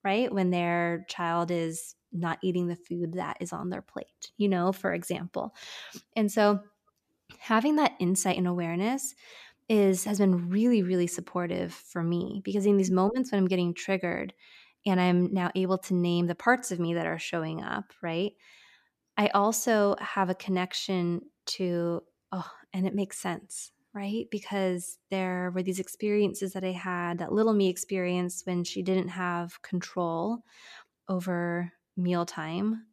right? When their child is not eating the food that is on their plate, you know, for example. And so, having that insight and awareness is has been really, really supportive for me because in these moments when I'm getting triggered, and I'm now able to name the parts of me that are showing up, right? I also have a connection to oh, and it makes sense right? Because there were these experiences that I had, that little me experience when she didn't have control over mealtime